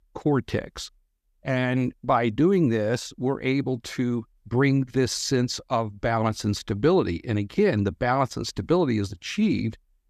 cortex. And by doing this, we're able to bring this sense of balance and stability. And again, the balance and stability is achieved